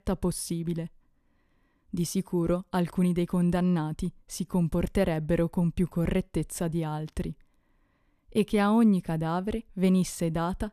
possibile. Di sicuro alcuni dei condannati si comporterebbero con più correttezza di altri. E che a ogni cadavere venisse data